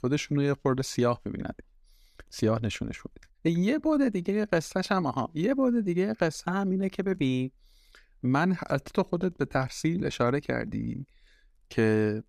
رو یه خورده سیاه ببینند سیاه نشونش میده. یه بوده دیگه, بود دیگه قصه هم یه بوده دیگه قصه که ببین من حتی تو خودت به تفصیل اشاره کردی